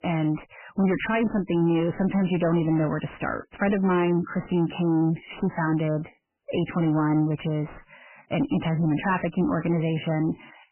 And when you're trying something new, sometimes you don't even know where to start. A friend of mine, Christine Kane, she founded A21, which is an anti human trafficking organization.